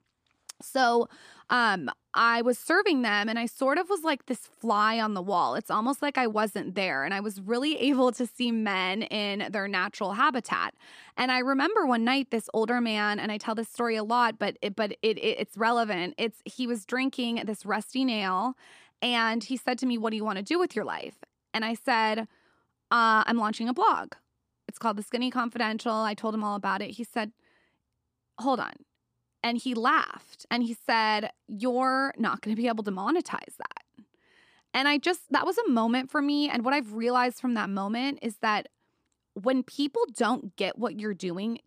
So, um, I was serving them and I sort of was like this fly on the wall. It's almost like I wasn't there and I was really able to see men in their natural habitat. And I remember one night, this older man, and I tell this story a lot, but, it, but it, it, it's relevant. It's, he was drinking this rusty nail and he said to me, What do you want to do with your life? And I said, uh, I'm launching a blog. It's called The Skinny Confidential. I told him all about it. He said, Hold on. And he laughed and he said, You're not gonna be able to monetize that. And I just, that was a moment for me. And what I've realized from that moment is that when people don't get what you're doing,